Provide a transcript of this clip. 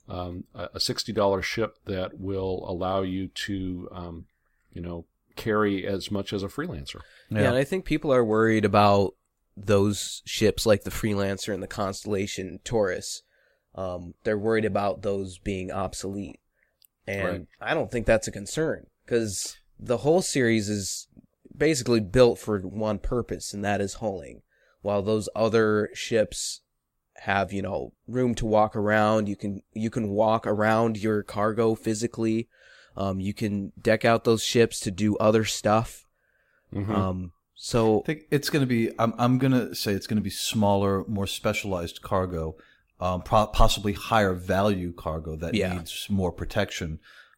um, a 60 dollar ship that will allow you to um, you know carry as much as a freelancer yeah. yeah and i think people are worried about those ships like the freelancer and the constellation taurus um, they're worried about those being obsolete and right. i don't think that's a concern cuz the whole series is basically built for one purpose and that is hauling while those other ships have you know room to walk around you can you can walk around your cargo physically um you can deck out those ships to do other stuff mm-hmm. um so I think it's gonna be i'm i'm gonna say it's gonna be smaller more specialized cargo um pro- possibly higher value cargo that yeah. needs more protection